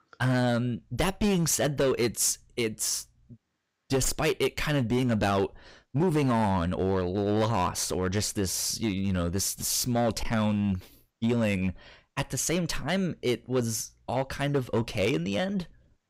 um that being said though it's it's despite it kind of being about moving on or loss or just this you, you know this, this small town feeling at the same time it was all kind of okay in the end